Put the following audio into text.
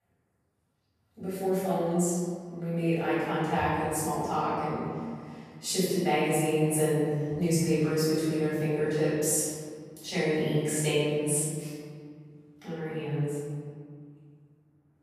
Before phones, we made eye contact and small talk and shifted magazines and newspapers between our fingertips, sharing ink stains on our hands.